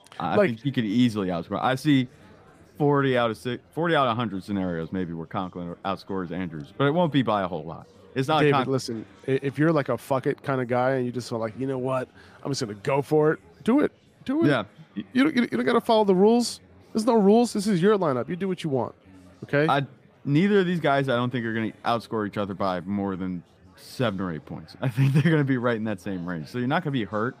uh, like, I think he could easily outscore. I see forty out of six, 40 out of hundred scenarios. Maybe where Conklin outscores Andrews, but it won't be by a whole lot. It's not. David, a listen, if you're like a fuck it kind of guy and you just feel like you know what, I'm just going to go for it, do it, do it. Yeah, you don't you don't got to follow the rules. There's no rules. This is your lineup. You do what you want. Okay. I, neither of these guys I don't think are gonna outscore each other by more than seven or eight points. I think they're gonna be right in that same range. So you're not gonna be hurt,